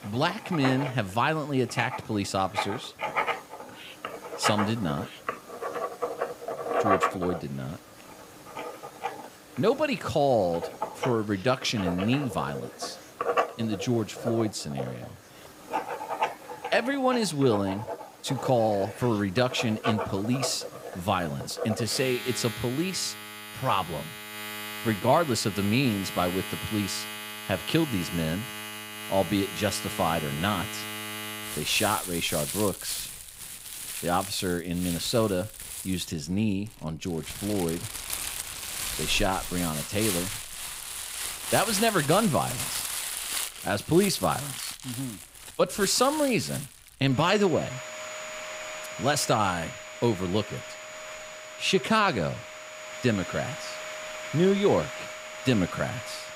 Black men have violently attacked police officers. Some did not. George Floyd did not. Nobody called for a reduction in knee violence in the George Floyd scenario. Everyone is willing to call for a reduction in police violence and to say it's a police problem, regardless of the means by which the police have killed these men. Albeit justified or not, they shot Rayshard Brooks. The officer in Minnesota used his knee on George Floyd. They shot Breonna Taylor. That was never gun violence, as police violence. Mm-hmm. But for some reason, and by the way, lest I overlook it, Chicago, Democrats. New York, Democrats.